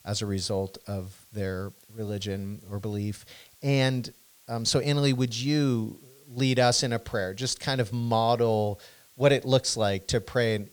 as a result of their religion or belief. And um, so Annalee, would you lead us in a prayer? just kind of model what it looks like to pray